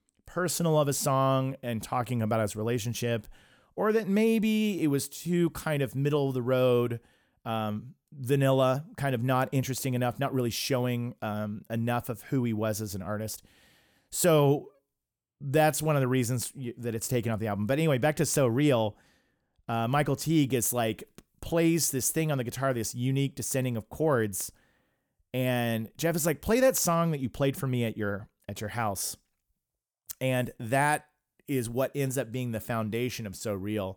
personal of a song and talking about his relationship or that maybe it was too kind of middle of the road um, vanilla kind of not interesting enough not really showing um, enough of who he was as an artist so that's one of the reasons that it's taken off the album but anyway back to so real uh, michael teague is like plays this thing on the guitar this unique descending of chords and jeff is like play that song that you played for me at your at your house and that is what ends up being the foundation of so real.